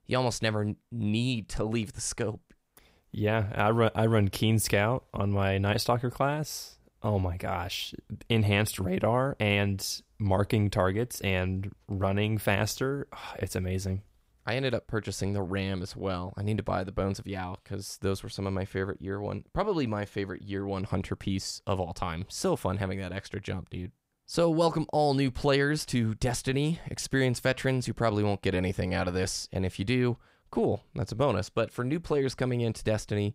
You almost never need to leave the scope. Yeah, I run, I run Keen Scout on my Night Stalker class. Oh my gosh. Enhanced radar and marking targets and running faster. Oh, it's amazing. I ended up purchasing the RAM as well. I need to buy the Bones of Yao because those were some of my favorite year one, probably my favorite year one hunter piece of all time. So fun having that extra jump, dude. So, welcome all new players to Destiny. Experienced veterans, you probably won't get anything out of this. And if you do, Cool, that's a bonus. But for new players coming into Destiny,